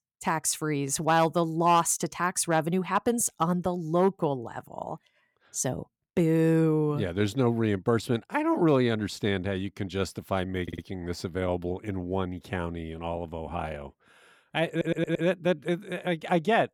tax freeze, while the loss to tax revenue happens on the local level. So, boo. Yeah, there's no reimbursement. I don't really understand how you can justify making this available in one county in all of Ohio. I that, that, I, I get